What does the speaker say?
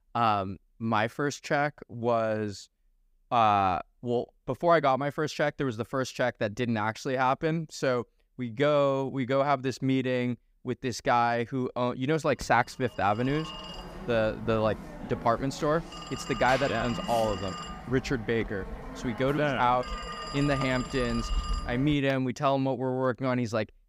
um, my first check was uh, well before I got my first check, there was the first check that didn't actually happen. So we go, we go have this meeting. With this guy who owns, you know, it's like Saks Fifth Avenues, the the like department store. It's the guy that yeah. owns all of them, Richard Baker. So we go to ben his house. house in the Hamptons. I meet him. We tell him what we're working on. He's like,